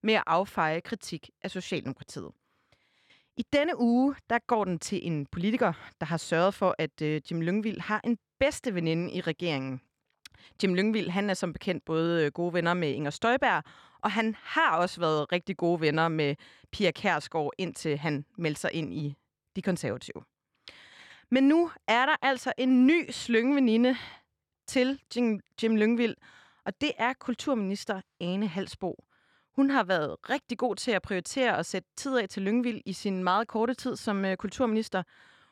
med at affeje kritik af Socialdemokratiet. I denne uge der går den til en politiker, der har sørget for, at Jim Lyngvild har en bedste veninde i regeringen, Jim Lyngvild, han er som bekendt både gode venner med Inger Støjberg, og han har også været rigtig gode venner med Pia Kærsgaard, indtil han melder sig ind i de konservative. Men nu er der altså en ny slyngveninde til Jim, Jim og det er kulturminister Ane Halsbo. Hun har været rigtig god til at prioritere og sætte tid af til Lyngvild i sin meget korte tid som kulturminister.